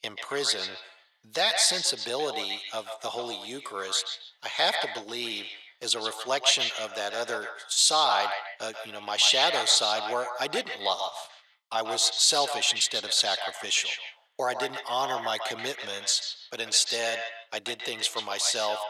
in prison, that sensibility of the Holy Eucharist, I have to believe, is a reflection of that other side, uh, you know, my shadow side where I didn't love. I was selfish instead of sacrificial, or I didn't honor my commitments, but instead I did things for myself